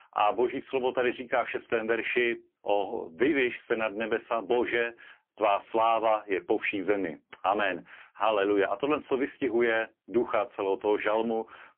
a boží slovo tady říká v šestém verši, o oh, se nad nebesa, bože, tvá sláva je po vší zemi. Amen. Haleluja. A tohle, co vystihuje ducha celého toho žalmu,